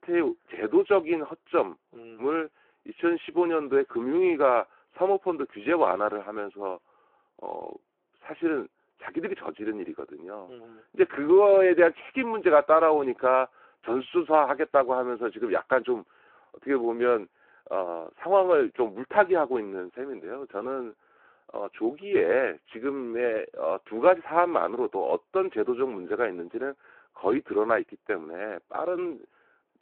제도적인 허점을 음. 2015년도에 금융위가 사모펀드 규제 완화를 하면서 어, 사실은 자기들이 저지른 일이거든요. 음. 이제 그거에 대한 책임 문제가 따라오니까 전수조사 하겠다고 하면서 지금 약간 좀 어떻게 보면, 어, 상황을 좀 물타기하고 있는 셈인데요. 저는, 어, 조기에 지금의 어, 두 가지 사안만으로도 어떤 제도적 문제가 있는지는 거의 드러나 있기 때문에 빠른